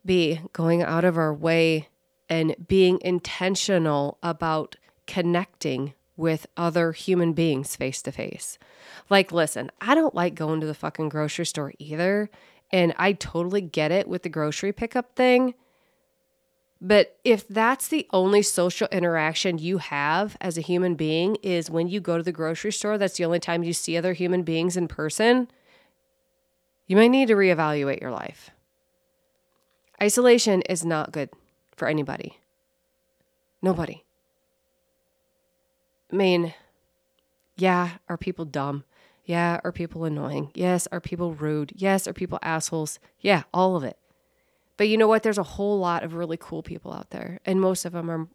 B, going out of our way and being intentional about connecting with other human beings face to face. Like, listen, I don't like going to the fucking grocery store either, and I totally get it with the grocery pickup thing. But if that's the only social interaction you have as a human being is when you go to the grocery store, that's the only time you see other human beings in person, you might need to reevaluate your life. Isolation is not good for anybody. Nobody. I mean, yeah, are people dumb? Yeah, are people annoying? Yes, are people rude? Yes, are people assholes? Yeah, all of it. But you know what? There's a whole lot of really cool people out there, and most of them are